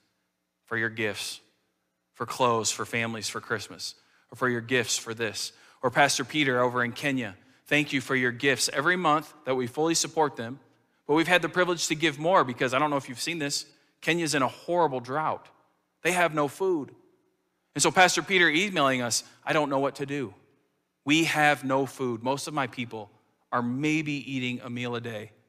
for your gifts, for clothes, for families for Christmas, or for your gifts for this or Pastor Peter over in Kenya. Thank you for your gifts. Every month that we fully support them, but we've had the privilege to give more because I don't know if you've seen this. Kenya's in a horrible drought. They have no food. And so Pastor Peter emailing us, I don't know what to do. We have no food. Most of my people are maybe eating a meal a day,